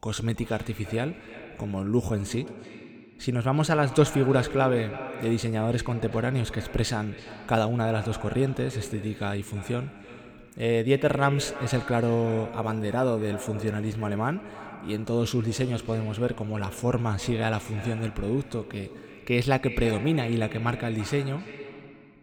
cosmética artificial, como lujo en sí. Si nos vamos a las dos figuras clave de diseñadores contemporáneos que expresan cada una de las dos corrientes, estética y función, eh, Dieter Rams es el claro abanderado del funcionalismo alemán y en todos sus diseños podemos ver cómo la forma sigue a la función del producto, que, que es la que predomina y la que marca el diseño.